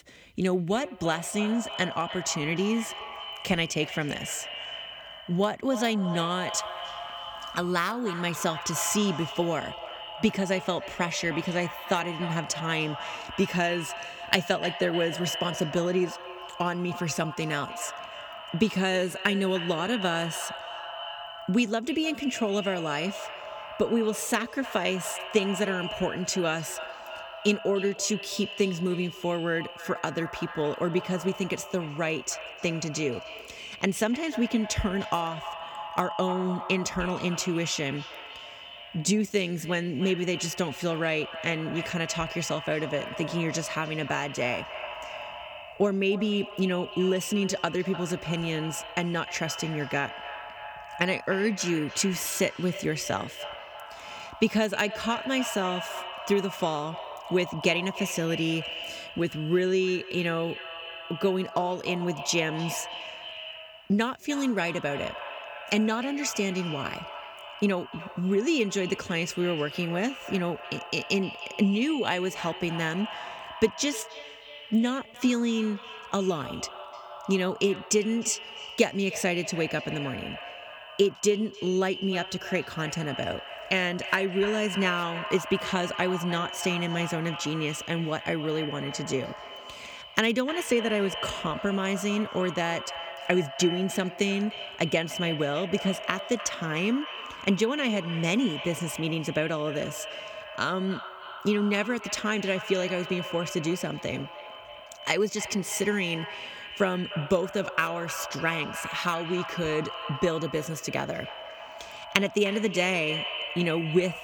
you know, what blessings and opportunities can I take from this? What was I not allowing myself to see before because I felt pressure because I thought I didn't have time because I felt like there was responsibilities on me for something else? Because I know a lot of us we love to be in control of our life, but we will sacrifice things that are important to us in order to keep things moving forward for other people, or because we think it's the right thing to do. And sometimes we can turn off our own internal intuition, do things when maybe they just don't feel right and you kind of talk yourself out of it, thinking you're just having a bad day. Or maybe, you know, listening to other people's opinions and not trusting your gut. And I urge you to sit with yourself because I caught myself through the fall. With getting a facility, with really, you know, going all in with gyms, not feeling right about it, and not understanding why, you know, really enjoyed the clients we were working with, you know, in, in knew I was helping them, but just not feeling aligned, you know, it didn't get me excited to wake up in the morning, it didn't light me up to create content about. And I realize now it's because I was not staying in my zone of genius and what I really wanted to do. And I don't want to say that I was compromising or that I was doing something against my will because at the time, and Joe and I had many business meetings about all of this, um, you know, never at the time did I feel like I was being forced to do something. I was just considering from both of our strengths how we could build a business together. And at the end of the day, you know, with